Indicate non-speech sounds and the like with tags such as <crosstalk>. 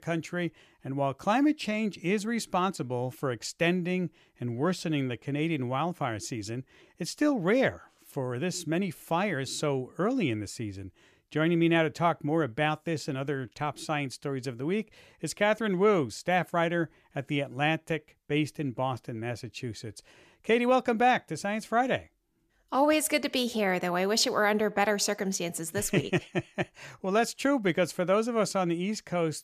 country. And while climate change is responsible for extending and worsening the Canadian wildfire season, it's still rare for this many fires so early in the season. Joining me now to talk more about this and other top science stories of the week is Katherine Wu, staff writer at The Atlantic, based in Boston, Massachusetts. Katie, welcome back to Science Friday. Always good to be here. Though I wish it were under better circumstances this week. <laughs> well, that's true because for those of us on the East